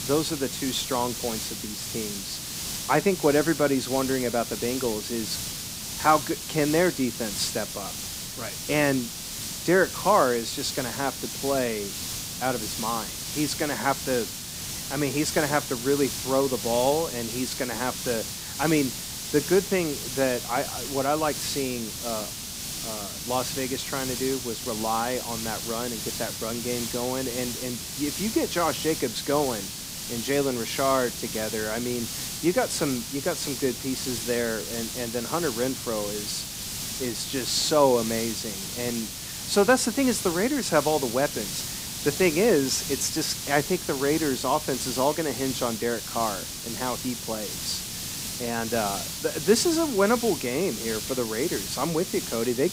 those are the two strong points of these teams I think what everybody's wondering about the Bengals is how go- can their defense step up? Right. And Derek Carr is just going to have to play out of his mind. He's going to have to. I mean, he's going to have to really throw the ball, and he's going to have to. I mean, the good thing that I, what I like seeing, uh, uh, Las Vegas trying to do was rely on that run and get that run game going. And and if you get Josh Jacobs going. And Jalen Rashard together. I mean, you got some you got some good pieces there. And and then Hunter Renfro is is just so amazing. And so that's the thing is the Raiders have all the weapons. The thing is, it's just I think the Raiders' offense is all going to hinge on Derek Carr and how he plays. And uh th- this is a winnable game here for the Raiders. I'm with you, Cody. They